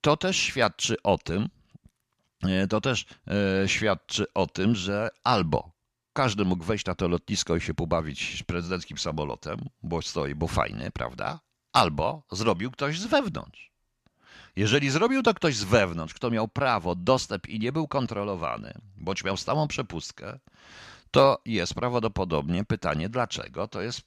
to też świadczy o tym, to też świadczy o tym, że albo każdy mógł wejść na to lotnisko i się pobawić z prezydenckim samolotem, bo stoi bo fajny, prawda? Albo zrobił ktoś z wewnątrz. Jeżeli zrobił to ktoś z wewnątrz, kto miał prawo, dostęp i nie był kontrolowany, bądź miał stałą przepustkę, to jest prawdopodobnie pytanie, dlaczego to jest